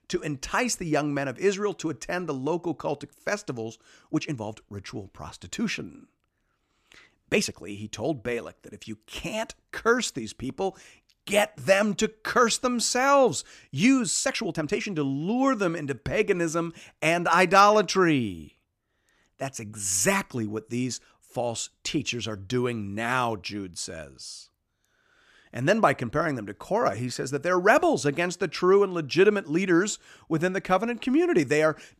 to entice the young men of Israel to attend the local cultic festivals, which involved ritual prostitution. Basically, he told Balak that if you can't curse these people, get them to curse themselves use sexual temptation to lure them into paganism and idolatry that's exactly what these false teachers are doing now jude says and then by comparing them to cora he says that they're rebels against the true and legitimate leaders within the covenant community they are